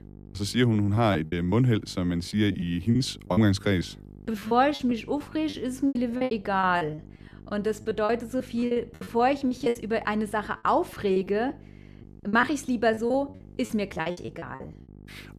Bevor ich mich Und das bedeutet so viel: bevor ich mich jetzt über eine Sache aufrege, mache ich es lieber so, ist mir gleich egal.